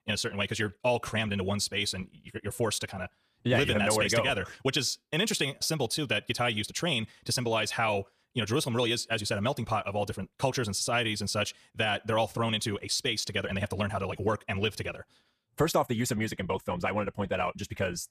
in a certain way, because you're all crammed into one space and you're forced to kind of yeah, live in that space to together, which is an interesting symbol, too, that Gitai used to train to symbolize how, you know, Jerusalem really is, as you said, a melting pot of all different cultures and societies and such that they're all thrown into a space together and they have to learn how to like work and live together. First off, the use of music in both films, I wanted to point that out just because.